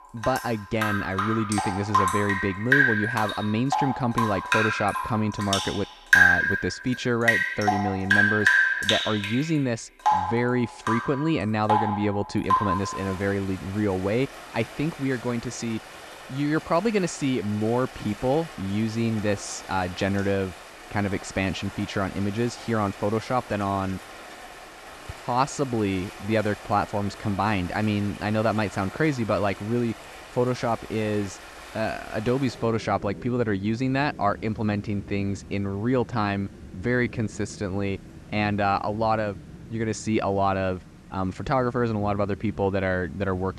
But again, I really do think this is a very big move when you have a mainstream company like Photoshop coming to market with uh, with this feature, right? 30 million members that are using this very frequently and now they're going to be able to implement this in a very real way. I think we are going to see you're probably going to see more people using this uh, generative kind of expansion feature on images here on Photoshop than on possibly the other platforms combined. I mean, I know that might sound crazy, but like really, photoshop is uh, adobe's photoshop like people that are using that are implementing things in real time very consistently and uh, a lot of you're going to see a lot of um, photographers and a lot of other people that are that are